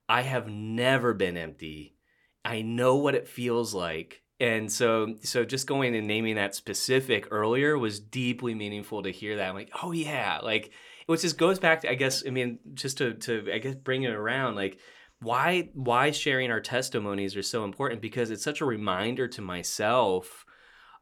I have never been empty. I know what it feels like. And so so just going and naming that specific earlier was deeply meaningful to hear that. I'm like, oh yeah. Like it just goes back to I guess I mean just to, to I guess bring it around like why why sharing our testimonies are so important because it's such a reminder to myself